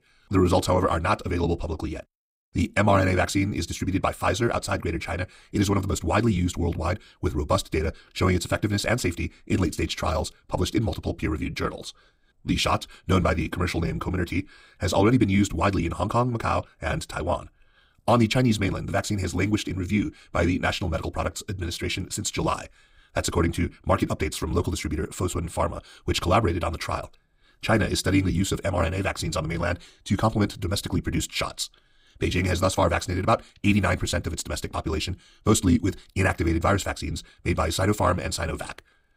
The results, however, are not available publicly yet. The mRNA vaccine is distributed by Pfizer outside greater China. It is one of the most widely used worldwide with robust data showing its effectiveness and safety in late-stage trials published in multiple peer-reviewed journals. The shot, known by the commercial name Comirnaty, has already been used widely in Hong Kong, Macau, and Taiwan. On the Chinese mainland, the vaccine has languished in review by the National Medical Products Administration since July. That's according to market updates from local distributor Fosun Pharma, which collaborated on the trial. China is studying the use of mRNA vaccines on the mainland to complement domestically produced shots. Beijing has thus far vaccinated about 89% of its domestic population, mostly with inactivated virus vaccines made by Sinopharm and Sinovac.